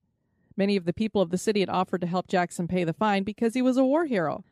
Many of the people of the city had offered to help Jackson pay the fine because he was a war hero,